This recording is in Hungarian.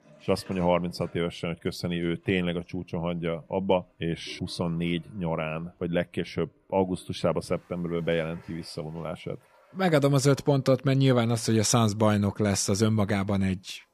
és azt mondja 36 évesen, hogy köszöni, ő tényleg a csúcson hagyja abba, és 24 nyarán, vagy legkésőbb augusztusában, szeptemberben bejelenti visszavonulását. Megadom az öt pontot, mert nyilván az, hogy a Sanz bajnok lesz az önmagában egy,